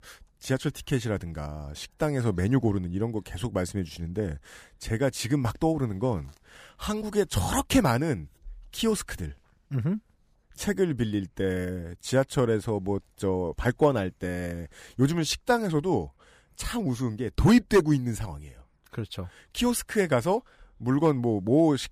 지하철 티켓이라든가 식당에서 메뉴 고르는 이런 거 계속 말씀해 주시는데 제가 지금 막 떠오르는 건 한국에 저렇게 많은 키오스크들. Uh-huh. 책을 빌릴 때, 지하철에서 뭐저 발권할 때, 요즘은 식당에서도 참 우스운 게 도입되고 있는 상황이에요. 그렇죠. 키오스크에 가서 물건 뭐, 뭐